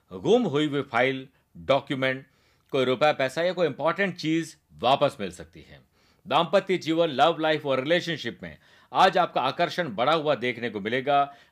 गुम हुई हुई फाइल डॉक्यूमेंट कोई रुपया पैसा या कोई इंपॉर्टेंट चीज वापस मिल सकती है दाम्पत्य जीवन लव लाइफ और रिलेशनशिप में आज आपका आकर्षण बढ़ा हुआ देखने को मिलेगा